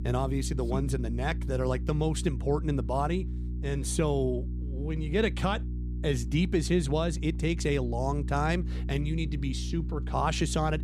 and obviously the so, ones in the neck that are like the most important in the body and so when you get a cut as deep as his was it takes a long time and you need to be super cautious on it